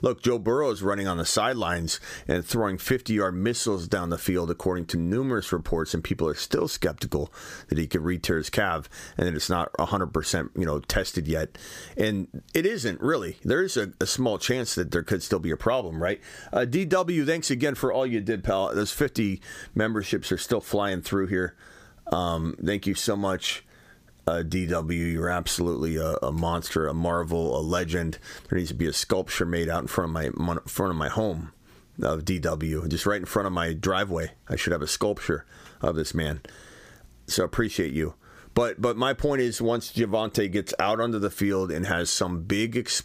Look, Joe Burrow is running on the sidelines and throwing fifty yard missiles down the field, according to numerous reports, and people are still skeptical. That he could re tear his calf, and then it's not hundred percent, you know, tested yet, and it isn't really. There is a, a small chance that there could still be a problem, right? Uh, D W, thanks again for all you did, pal. Those fifty memberships are still flying through here. Um, thank you so much, uh, D W. You're absolutely a, a monster, a marvel, a legend. There needs to be a sculpture made out in front of my front of my home, of D W. Just right in front of my driveway. I should have a sculpture of this man. So I appreciate you, but but my point is once Javante gets out onto the field and has some big